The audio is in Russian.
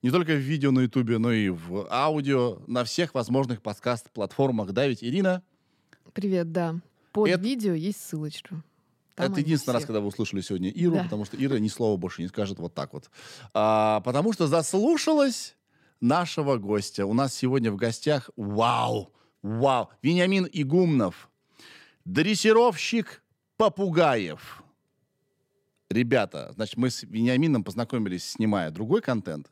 не только в видео на ютубе, но и в аудио, на всех возможных подкаст-платформах, да ведь, Ирина? Привет, да, под это... видео есть ссылочка там Это единственный раз, когда вы услышали сегодня Иру, да. потому что Ира ни слова больше не скажет вот так вот. А, потому что заслушалась нашего гостя. У нас сегодня в гостях... Вау! Вау! Вениамин Игумнов. Дрессировщик попугаев. Ребята, значит, мы с Вениамином познакомились, снимая другой контент,